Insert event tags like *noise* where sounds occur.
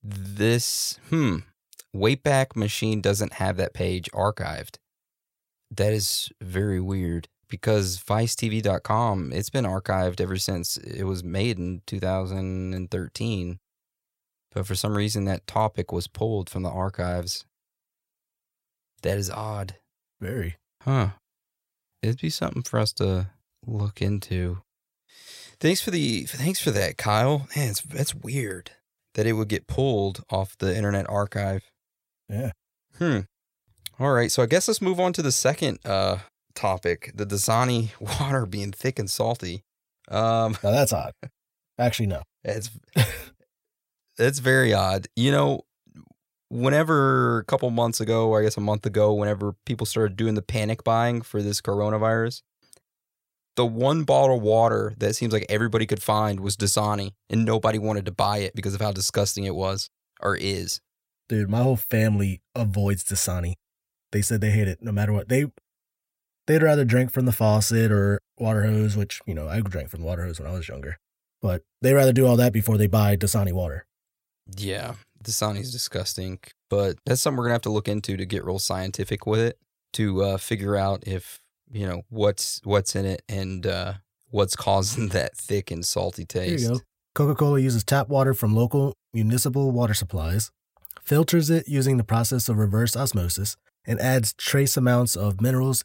This, hmm, Wayback Machine doesn't have that page archived. That is very weird because Vicetv.com, it's been archived ever since it was made in 2013. But for some reason, that topic was pulled from the archives. That is odd very huh it'd be something for us to look into thanks for the thanks for that kyle that's it's weird that it would get pulled off the internet archive yeah hmm all right so i guess let's move on to the second uh topic the dasani water being thick and salty um now that's odd *laughs* actually no it's *laughs* it's very odd you know Whenever a couple months ago, or I guess a month ago, whenever people started doing the panic buying for this coronavirus, the one bottle of water that it seems like everybody could find was Dasani and nobody wanted to buy it because of how disgusting it was or is. Dude, my whole family avoids Dasani. They said they hate it no matter what. They, they'd rather drink from the faucet or water hose, which, you know, I drank from the water hose when I was younger, but they'd rather do all that before they buy Dasani water. Yeah. The sound is disgusting, but that's something we're gonna have to look into to get real scientific with it to uh, figure out if you know what's what's in it and uh, what's causing that thick and salty taste. Coca Cola uses tap water from local municipal water supplies, filters it using the process of reverse osmosis, and adds trace amounts of minerals,